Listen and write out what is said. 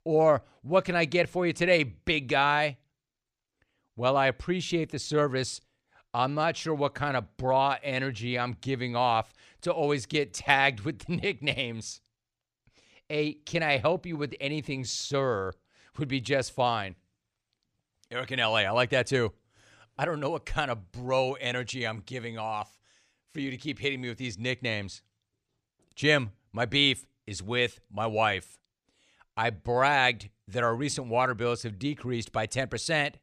or what can i get for you today big guy well i appreciate the service I'm not sure what kind of bra energy I'm giving off to always get tagged with the nicknames. A can I help you with anything, sir? Would be just fine. Eric in LA, I like that too. I don't know what kind of bro energy I'm giving off for you to keep hitting me with these nicknames. Jim, my beef is with my wife. I bragged that our recent water bills have decreased by 10%.